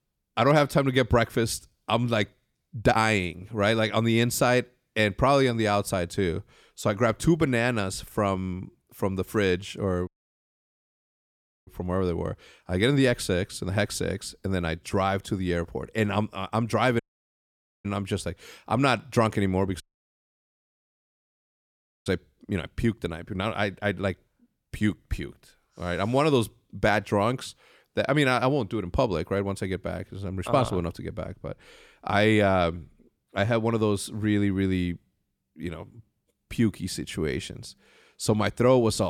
i don't have time to get breakfast i'm like dying right like on the inside and probably on the outside too so i grabbed two bananas from from the fridge or from wherever they were, I get the X6, in the X6 and the Hex 6 and then I drive to the airport. And I'm I'm driving. And I'm just like I'm not drunk anymore because I you know I puked the I, I I like puke, puked. All right, I'm one of those bad drunks that I mean I, I won't do it in public, right? Once I get back, because I'm responsible uh. enough to get back. But I um, I had one of those really really you know puky situations. So my throat was